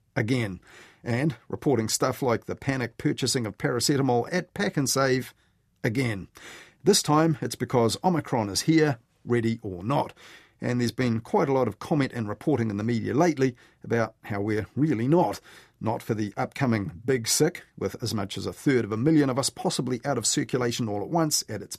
again. And reporting stuff like the panic purchasing of paracetamol at Pack and Save, again. This time, it's because Omicron is here, ready or not. And there's been quite a lot of comment and reporting in the media lately about how we're really not. Not for the upcoming big sick, with as much as a third of a million of us possibly out of circulation all at once at its